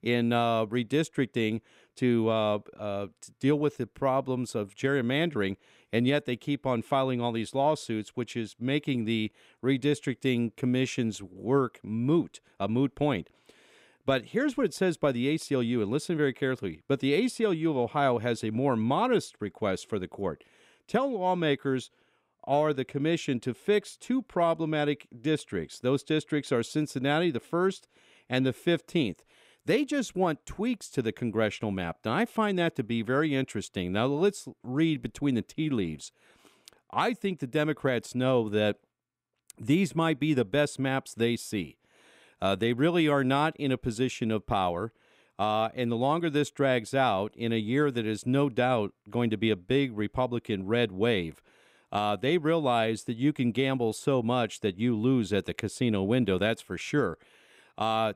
in uh, redistricting to, uh, uh, to deal with the problems of gerrymandering? And yet they keep on filing all these lawsuits, which is making the redistricting commission's work moot, a moot point. But here's what it says by the ACLU, and listen very carefully. But the ACLU of Ohio has a more modest request for the court. Tell lawmakers or the commission to fix two problematic districts. Those districts are Cincinnati, the 1st and the 15th. They just want tweaks to the congressional map. Now, I find that to be very interesting. Now, let's read between the tea leaves. I think the Democrats know that these might be the best maps they see. Uh, they really are not in a position of power. Uh, and the longer this drags out, in a year that is no doubt going to be a big Republican red wave, uh, they realize that you can gamble so much that you lose at the casino window, that's for sure. Uh,